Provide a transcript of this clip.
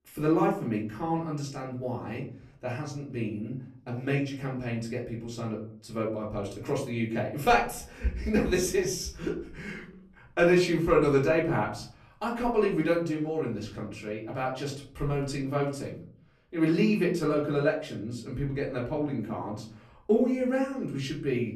for the life of me can't understand why there hasn't been a major campaign to get people signed up to vote by post across the uk. in fact, you know, this is an issue for another day perhaps. i can't believe we don't do more in this country about just promoting voting. You know, we leave it to local elections and people getting their polling cards. all year round we should be